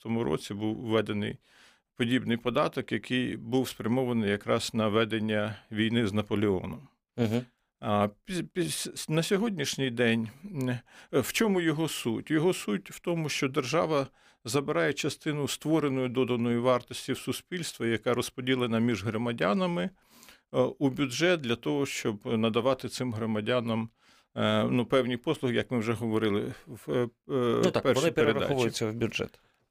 році був введений. Подібний податок, який був спрямований якраз на ведення війни з Наполеоном, uh-huh. а піс- піс- на сьогоднішній день в чому його суть? Його суть в тому, що держава забирає частину створеної доданої вартості в суспільство, яка розподілена між громадянами у бюджет, для того, щоб надавати цим громадянам ну певні послуги, як ми вже говорили, в, в ну, так, першій передачі. так, вони перераховуються в бюджет.